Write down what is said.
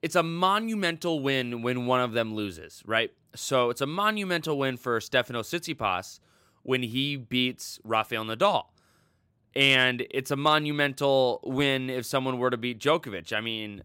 It's a monumental win when one of them loses, right? So it's a monumental win for Stefano Sitsipas when he beats Rafael Nadal. And it's a monumental win if someone were to beat Djokovic. I mean,